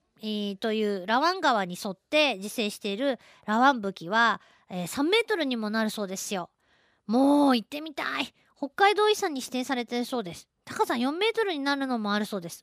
というラワン川に沿って自生しているラワン吹きは、えー、3メートルにもなるそうですよ。もうう行っててみたい北海道遺産に指定されてるそうです高さ4メートルになるのもあるそうです